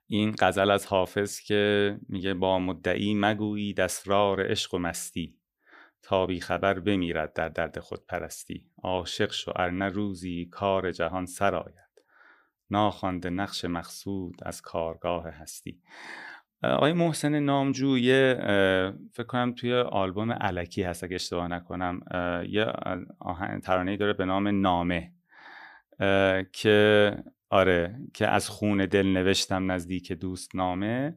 این قزل از حافظ که میگه با مدعی مگوی دسرار عشق و مستی تا بی خبر بمیرد در درد خود پرستی عاشق شو ار نه روزی کار جهان سرآید ناخوانده نقش مقصود از کارگاه هستی آقای محسن نامجو فکر کنم توی آلبوم علکی هست اگه اشتباه نکنم آه یه ترانه‌ای داره به نام نامه که آره که از خون دل نوشتم نزدیک دوست نامه